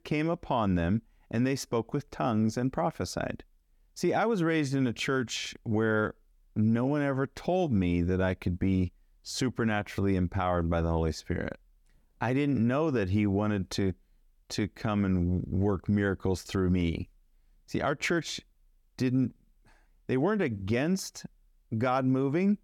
came upon them, and they spoke with tongues and prophesied. See, I was raised in a church where no one ever told me that I could be supernaturally empowered by the Holy Spirit. I didn't know that he wanted to to come and work miracles through me. See, our church didn't, they weren't against God moving.